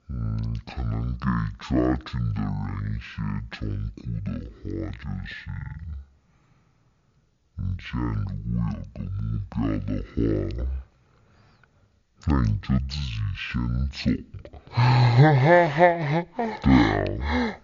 嗯，可能给 Judging 的人一些忠告的话，就是，你既然如果有个目标的话，那你就自己先走嘛，对啊